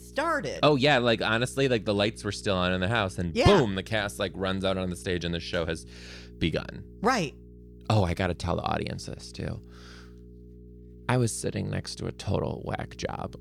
started. Oh, yeah, like, honestly, like, the lights were still on in the house, and yeah. boom, the cast, like, runs out on the stage, and the show has begun. Right. Oh, I gotta tell the audience this, too. I was sitting next to a total whack job.